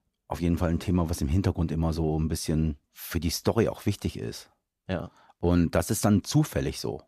auf jeden Fall ein Thema, was im Hintergrund immer so ein bisschen für die Story auch wichtig ist. Ja. Und das ist dann zufällig so.